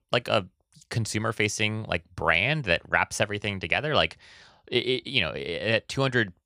like a consumer facing like brand that wraps everything together? Like, it, it, you know, at two hundred